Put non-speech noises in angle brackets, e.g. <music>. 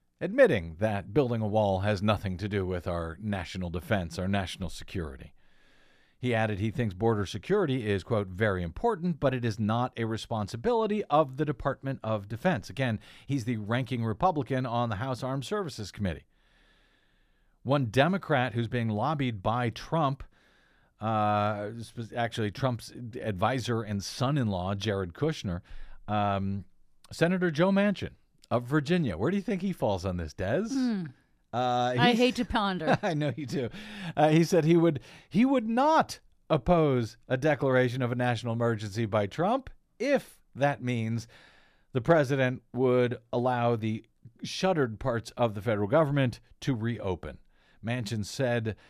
admitting that building a wall has nothing to do with our national defense, our national security he added he thinks border security is quote very important but it is not a responsibility of the department of defense again he's the ranking republican on the house armed services committee one democrat who's being lobbied by trump uh, this was actually trump's advisor and son-in-law jared kushner um, senator joe manchin of virginia where do you think he falls on this dez mm. Uh, he, I hate to ponder. <laughs> I know you do. Uh, he said he would he would not oppose a declaration of a national emergency by Trump if that means the President would allow the shuttered parts of the federal government to reopen. Manchin mm-hmm. said